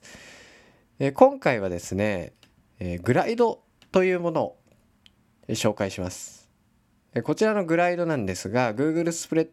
今回はですねグライドというものを紹介しますこちらのグライドなんですが Google スプレ